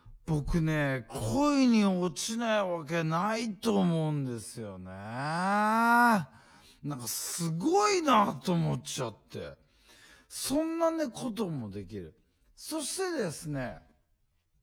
僕ね恋に落ちないわけないと思うんですよね。なんかすごいなと思っちゃってそんな、ね、こともできるそしてですね